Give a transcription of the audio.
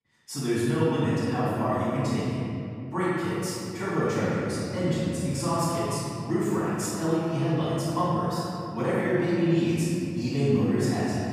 So there's no limit to how far you can take it. Brake kits, turbochargers, engines, exhaust kits, roof racks, LED headlights, bumpers, whatever your baby needs, eBay Motors has it.